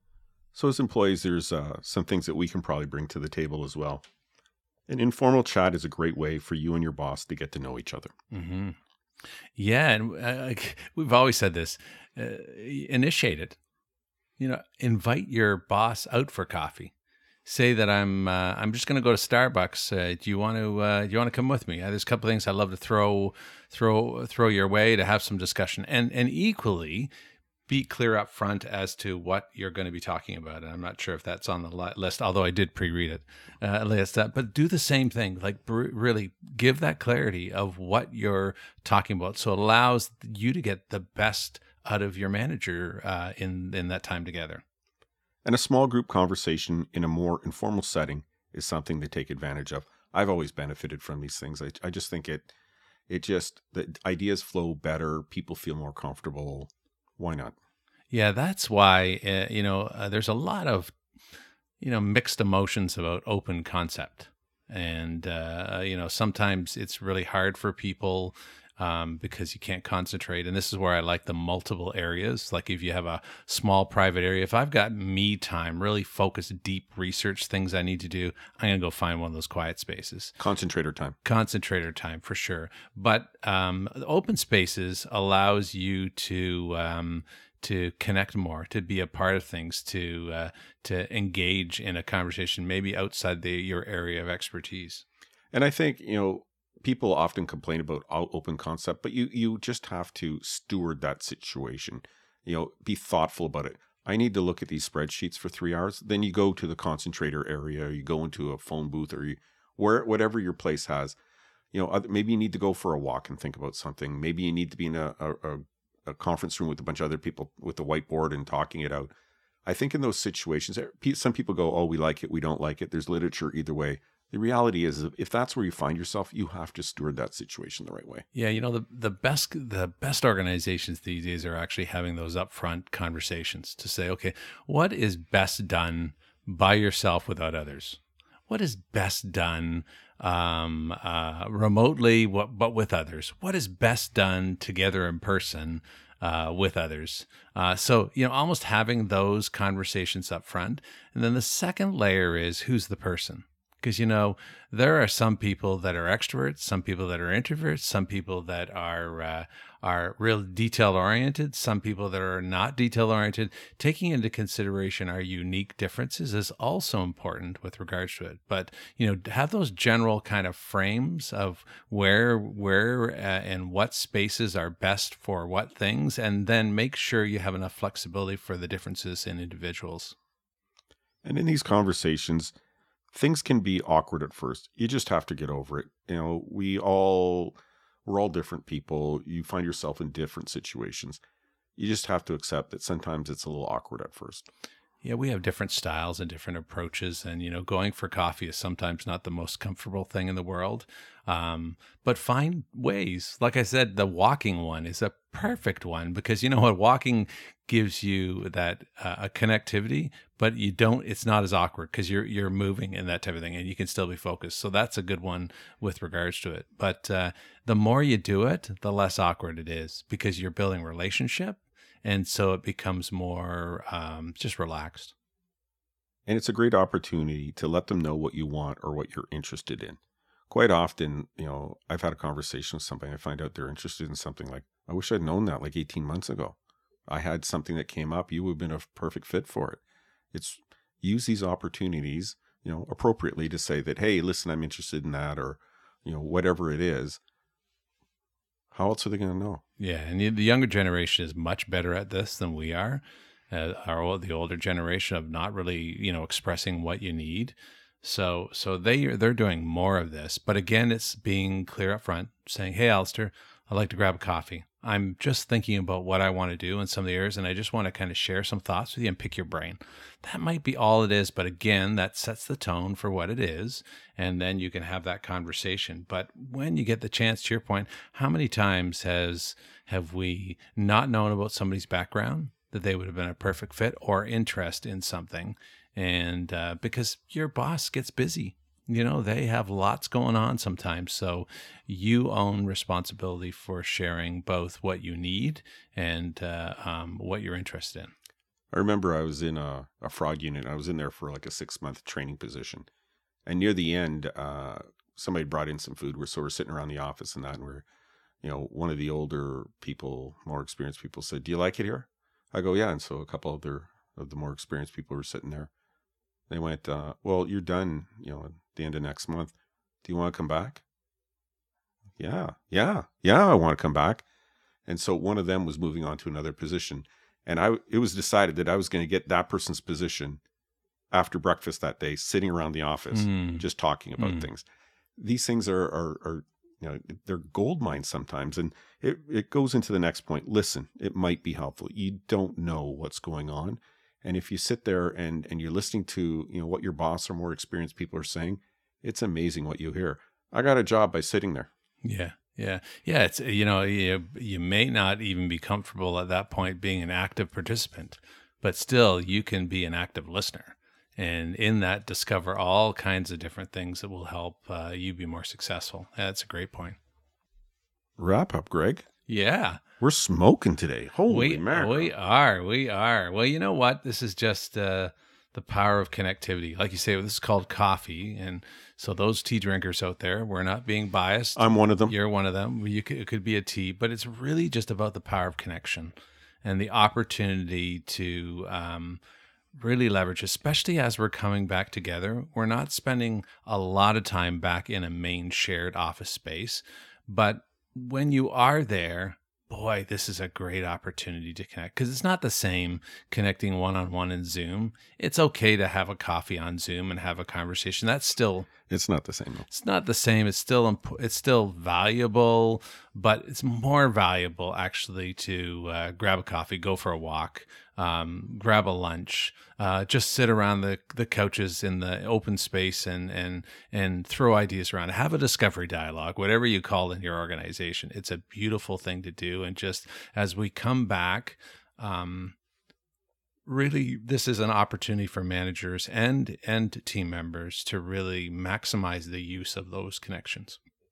so as employees there's uh, some things that we can probably bring to the table as well an informal chat is a great way for you and your boss to get to know each other mm-hmm. yeah and uh, we've always said this uh, initiate it you know invite your boss out for coffee say that i'm uh, i'm just gonna go to starbucks uh, do you want to uh, do you want to come with me uh, there's a couple things i'd love to throw throw throw your way to have some discussion and and equally be clear up front as to what you're going to be talking about and I'm not sure if that's on the list although I did pre-read it at uh, uh, but do the same thing like br- really give that clarity of what you're talking about so it allows you to get the best out of your manager uh, in in that time together and a small group conversation in a more informal setting is something to take advantage of I've always benefited from these things I I just think it it just the ideas flow better people feel more comfortable why not yeah that's why uh, you know uh, there's a lot of you know mixed emotions about open concept and uh, you know sometimes it's really hard for people um, because you can't concentrate and this is where I like the multiple areas like if you have a small private area if I've got me time really focused deep research things I need to do I'm gonna go find one of those quiet spaces concentrator time concentrator time for sure but um, open spaces allows you to um, to connect more to be a part of things to uh, to engage in a conversation maybe outside the, your area of expertise and I think you know, People often complain about open concept, but you, you just have to steward that situation. you know be thoughtful about it. I need to look at these spreadsheets for three hours then you go to the concentrator area you go into a phone booth or you where whatever your place has you know maybe you need to go for a walk and think about something. Maybe you need to be in a a, a conference room with a bunch of other people with the whiteboard and talking it out. I think in those situations some people go oh we like it, we don't like it. there's literature either way. The reality is, if that's where you find yourself, you have to steward that situation the right way. Yeah. You know, the, the, best, the best organizations these days are actually having those upfront conversations to say, okay, what is best done by yourself without others? What is best done um, uh, remotely what, but with others? What is best done together in person uh, with others? Uh, so, you know, almost having those conversations upfront. And then the second layer is who's the person? Because you know there are some people that are extroverts, some people that are introverts, some people that are uh, are real detail oriented, some people that are not detail oriented. Taking into consideration our unique differences is also important with regards to it. But you know, have those general kind of frames of where, where, uh, and what spaces are best for what things, and then make sure you have enough flexibility for the differences in individuals. And in these conversations. Things can be awkward at first. You just have to get over it. You know, we all, we're all different people. You find yourself in different situations. You just have to accept that sometimes it's a little awkward at first yeah we have different styles and different approaches and you know going for coffee is sometimes not the most comfortable thing in the world um, but find ways like i said the walking one is a perfect one because you know what walking gives you that uh, a connectivity but you don't it's not as awkward because you're you're moving and that type of thing and you can still be focused so that's a good one with regards to it but uh, the more you do it the less awkward it is because you're building relationship and so it becomes more um, just relaxed. And it's a great opportunity to let them know what you want or what you're interested in. Quite often, you know, I've had a conversation with somebody, I find out they're interested in something like, I wish I'd known that like 18 months ago. I had something that came up, you would have been a perfect fit for it. It's use these opportunities, you know, appropriately to say that, hey, listen, I'm interested in that or, you know, whatever it is. How else are they going to know yeah and the younger generation is much better at this than we are are uh, the older generation of not really you know expressing what you need so so they they're doing more of this but again it's being clear up front saying hey alistair I would like to grab a coffee. I'm just thinking about what I want to do in some of the areas, and I just want to kind of share some thoughts with you and pick your brain. That might be all it is, but again, that sets the tone for what it is, and then you can have that conversation. But when you get the chance to your point, how many times has have we not known about somebody's background that they would have been a perfect fit or interest in something, and uh, because your boss gets busy? You know they have lots going on sometimes. So you own responsibility for sharing both what you need and uh, um, what you're interested in. I remember I was in a, a frog unit. I was in there for like a six month training position, and near the end, uh, somebody brought in some food. We're so sort we of sitting around the office and that, and we're, you know, one of the older people, more experienced people, said, "Do you like it here?" I go, "Yeah." And so a couple other of, of the more experienced people were sitting there they went uh well you're done you know at the end of next month do you want to come back yeah yeah yeah i want to come back and so one of them was moving on to another position and i it was decided that i was going to get that person's position after breakfast that day sitting around the office mm. just talking about mm. things these things are, are are you know they're gold mines sometimes and it it goes into the next point listen it might be helpful you don't know what's going on and if you sit there and, and you're listening to, you know, what your boss or more experienced people are saying, it's amazing what you hear. I got a job by sitting there. Yeah, yeah, yeah. It's, you know, you, you may not even be comfortable at that point being an active participant, but still, you can be an active listener. And in that, discover all kinds of different things that will help uh, you be more successful. Yeah, that's a great point. Wrap up, Greg. Yeah. We're smoking today. Holy Mary. We are. We are. Well, you know what? This is just uh the power of connectivity. Like you say, this is called coffee. And so, those tea drinkers out there, we're not being biased. I'm one of them. You're one of them. You could, it could be a tea, but it's really just about the power of connection and the opportunity to um, really leverage, especially as we're coming back together. We're not spending a lot of time back in a main shared office space, but when you are there boy this is a great opportunity to connect cuz it's not the same connecting one on one in zoom it's okay to have a coffee on zoom and have a conversation that's still it's not the same no. it's not the same it's still it's still valuable but it's more valuable actually to uh, grab a coffee go for a walk um, grab a lunch, uh, just sit around the, the couches in the open space and, and, and throw ideas around, have a discovery dialogue, whatever you call it in your organization. It's a beautiful thing to do. And just as we come back, um, really, this is an opportunity for managers and, and team members to really maximize the use of those connections.